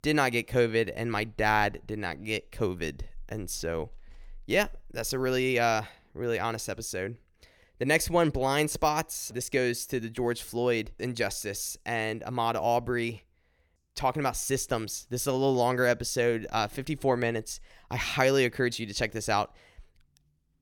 did not get COVID, and my dad did not get COVID. And so, yeah, that's a really, uh, really honest episode. The next one, blind spots. This goes to the George Floyd injustice and Ahmad Aubrey talking about systems. This is a little longer episode, uh, fifty four minutes. I highly encourage you to check this out.